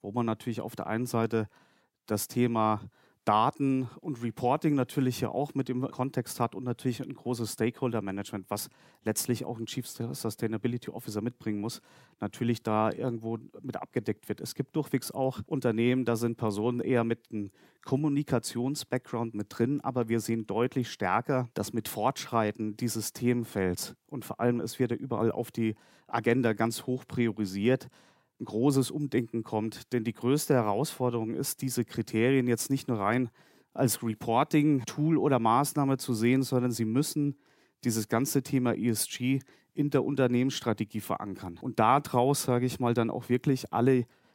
wo man natürlich auf der einen Seite das Thema. Daten und reporting natürlich ja auch mit dem Kontext hat und natürlich ein großes Stakeholder Management, was letztlich auch ein Chief Sustainability Officer mitbringen muss, natürlich da irgendwo mit abgedeckt wird. Es gibt durchwegs auch Unternehmen, da sind Personen eher mit einem Kommunikationsbackground mit drin, aber wir sehen deutlich stärker das mit Fortschreiten dieses Themenfelds und vor allem es wird ja überall auf die Agenda ganz hoch priorisiert großes Umdenken kommt, denn die größte Herausforderung ist, diese Kriterien jetzt nicht nur rein als Reporting-Tool oder Maßnahme zu sehen, sondern sie müssen dieses ganze Thema ESG in der Unternehmensstrategie verankern und daraus, sage ich mal, dann auch wirklich alle